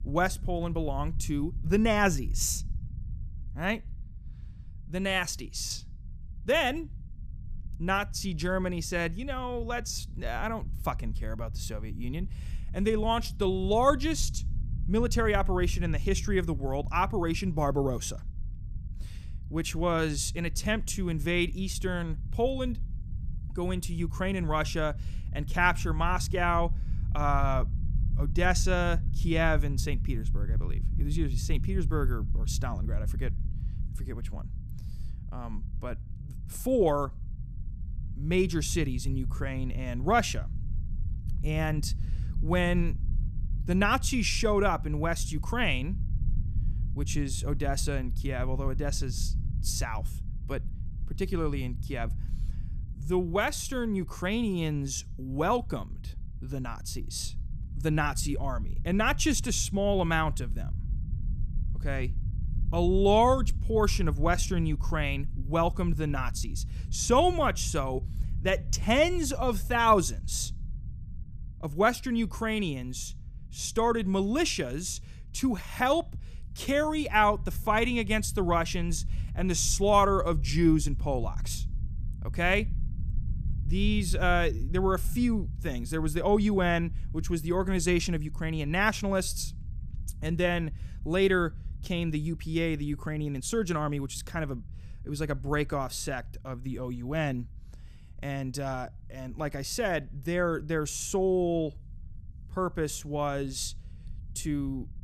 west poland belonged to the nazis right the nasties then nazi germany said you know let's i don't fucking care about the soviet union and they launched the largest Military operation in the history of the world, Operation Barbarossa, which was an attempt to invade Eastern Poland, go into Ukraine and Russia, and capture Moscow, uh, Odessa, Kiev, and St. Petersburg. I believe it was either St. Petersburg or, or Stalingrad. I forget. I forget which one. Um, but four major cities in Ukraine and Russia, and when. The Nazis showed up in West Ukraine, which is Odessa and Kiev, although Odessa is south, but particularly in Kiev. The Western Ukrainians welcomed the Nazis, the Nazi army, and not just a small amount of them, okay? A large portion of Western Ukraine welcomed the Nazis, so much so that tens of thousands of Western Ukrainians. Started militias to help carry out the fighting against the Russians and the slaughter of Jews and Polacks. Okay, these uh, there were a few things. There was the OUN, which was the Organization of Ukrainian Nationalists, and then later came the UPA, the Ukrainian Insurgent Army, which is kind of a it was like a break off sect of the OUN. And uh, and like I said, their their sole Purpose was to